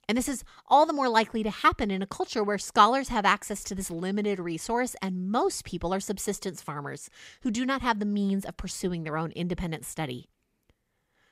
And this is all the more likely to happen in a culture where scholars have access to this limited resource, and most people are subsistence farmers who do not have the means of pursuing their own independent study.